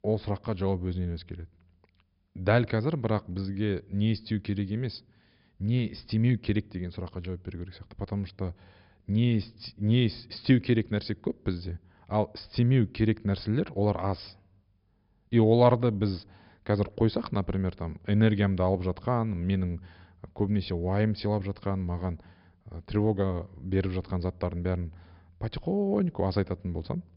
ол сұраққа жауап өзінен өзі келеді дәл қазір бірақ бізге не істеу керек емес не істемеу керек деген сұраққа жауап беру керек сияқты потому что не, істи, не істеу керек нәрсе көп бізде ал істемеу керек нәрселер олар аз и оларды біз қазір қойсақ например там энергиямды да алып жатқан менің көбінесе уайым сыйлап жатқан маған ә, тревога беріп жатқан заттардың бәрін потихоньку азайтатын болсам